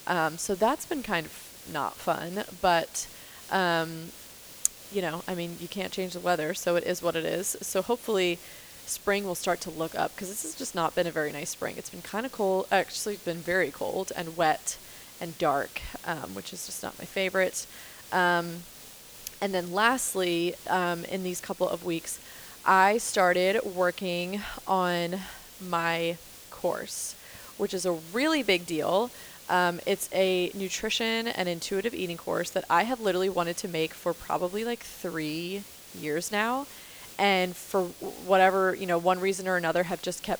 So that's been kind of not fun, but um, you know, I mean, you can't change the weather. So it is what it is. So hopefully, Spring will start to look up because this has just not been a very nice spring. It's been kind of cold, actually, it's been very cold and wet and dark, um, which is just not my favorite. Um, and then, lastly, um, in these couple of weeks, I started working on my course, which is a really big deal. Um, it's a nutrition and intuitive eating course that I have literally wanted to make for probably like three years now. And for whatever, you know, one reason or another, have just